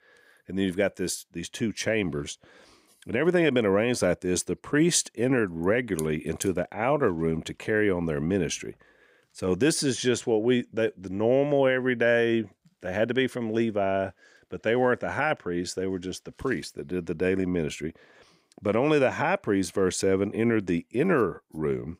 and then you've got this these two chambers. When everything had been arranged like this, the priests entered regularly into the outer room to carry on their ministry. So this is just what we the, the normal everyday they had to be from Levi, but they weren't the high priest, They were just the priests that did the daily ministry but only the high priest verse seven entered the inner room